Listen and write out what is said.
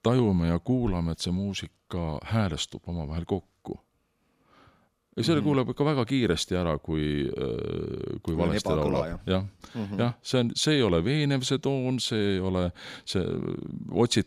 tajume ja kuulame , et see muusika häälestub omavahel kokku . ja seal mm -hmm. kuuleb ikka väga kiiresti ära , kui , kui valesti kui nebakula, laulab , jah , jah , see on , see ei ole veenev , see toon , see ei ole , see